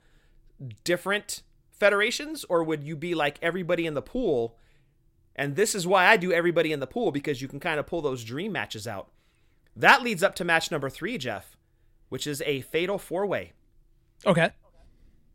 different federations or would you be like everybody in the pool? And this is why I do everybody in the pool because you can kind of pull those dream matches out. That leads up to match number three, Jeff, which is a fatal four way. Okay.